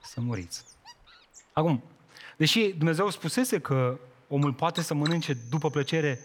să muriți. Acum, deși Dumnezeu spusese că omul poate să mănânce după plăcere